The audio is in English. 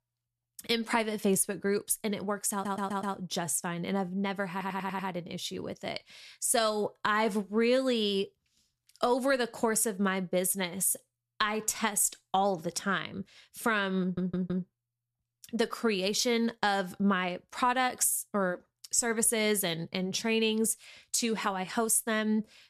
in private Facebook groups, and it works out just fine. And I've never had an issue with it. So I've really, over the course of my business, I test all the time from the creation of my products or services and and trainings to how I host them